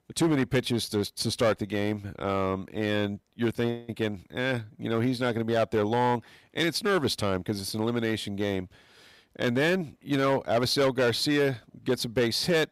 too many pitches to, to start the game. Um, and you're thinking, eh, you know, he's not going to be out there long. And it's nervous time because it's an elimination game. And then, you know, Avicenna Garcia gets a base hit.